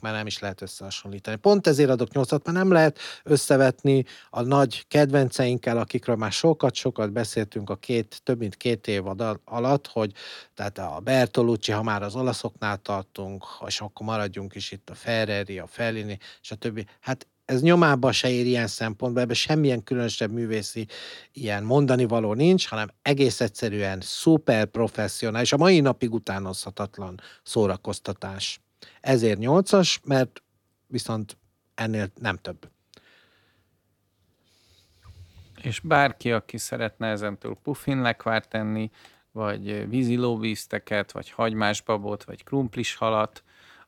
mert nem is lehet összehasonlítani. Pont ezért adok nyolcat, mert nem lehet összevetni a nagy kedvenceinkkel, akikről már sokat-sokat beszéltünk a két, több mint két év adal, alatt, hogy tehát a Bertolucci, ha már az olaszoknál tartunk, ha akkor maradjunk is itt a Ferreri, a Fellini, és a többi. Hát ez nyomába se ér ilyen szempontból, ebben semmilyen különösebb művészi ilyen mondani való nincs, hanem egész egyszerűen szuper professzionális, a mai napig utánozhatatlan szórakoztatás. Ezért nyolcas, mert viszont ennél nem több. És bárki, aki szeretne ezentől puffin lekvárt tenni, vagy vízilóvízteket, vagy hagymásbabot, vagy krumplis halat,